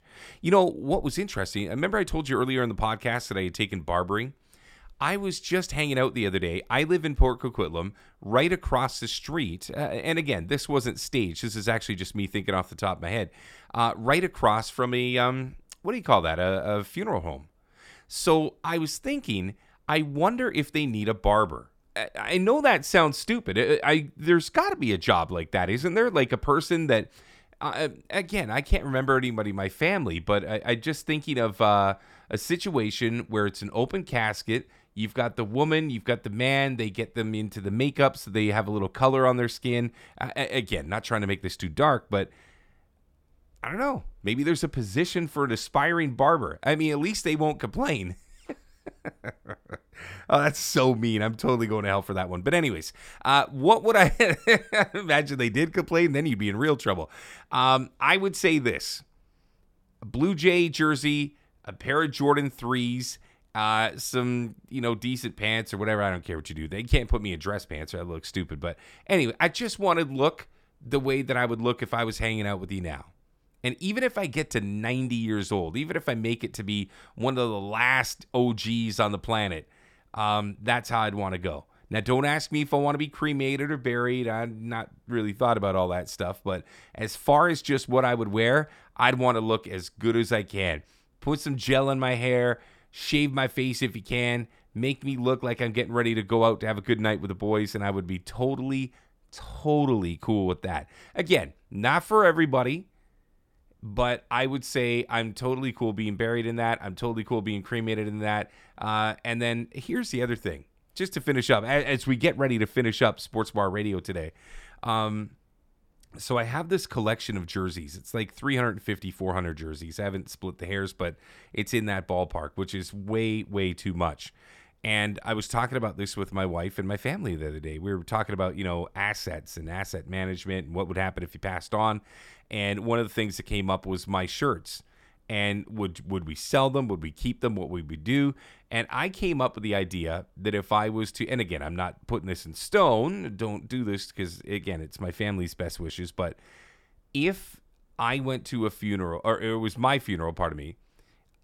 You know what was interesting? Remember, I told you earlier in the podcast that I had taken barbering. I was just hanging out the other day. I live in Port Coquitlam, right across the street. Uh, and again, this wasn't staged. This is actually just me thinking off the top of my head. Uh, right across from a um, what do you call that? A, a funeral home. So I was thinking, I wonder if they need a barber. I know that sounds stupid. I, I There's got to be a job like that, isn't there? Like a person that, uh, again, I can't remember anybody in my family, but I'm I just thinking of uh, a situation where it's an open casket. You've got the woman, you've got the man, they get them into the makeup so they have a little color on their skin. Uh, again, not trying to make this too dark, but I don't know. Maybe there's a position for an aspiring barber. I mean, at least they won't complain. oh, that's so mean! I'm totally going to hell for that one. But, anyways, uh, what would I imagine they did complain? And then you'd be in real trouble. Um, I would say this: a blue jay jersey, a pair of Jordan threes, uh, some you know decent pants or whatever. I don't care what you do. They can't put me in dress pants or I look stupid. But anyway, I just want to look the way that I would look if I was hanging out with you now. And even if I get to 90 years old, even if I make it to be one of the last OGs on the planet, um, that's how I'd want to go. Now, don't ask me if I want to be cremated or buried. I've not really thought about all that stuff. But as far as just what I would wear, I'd want to look as good as I can. Put some gel in my hair, shave my face if you can, make me look like I'm getting ready to go out to have a good night with the boys. And I would be totally, totally cool with that. Again, not for everybody. But I would say I'm totally cool being buried in that. I'm totally cool being cremated in that. Uh, and then here's the other thing, just to finish up, as we get ready to finish up Sports Bar Radio today. Um, so I have this collection of jerseys. It's like 350, 400 jerseys. I haven't split the hairs, but it's in that ballpark, which is way, way too much and i was talking about this with my wife and my family the other day we were talking about you know assets and asset management and what would happen if you passed on and one of the things that came up was my shirts and would would we sell them would we keep them what would we do and i came up with the idea that if i was to and again i'm not putting this in stone don't do this cuz again it's my family's best wishes but if i went to a funeral or it was my funeral part of me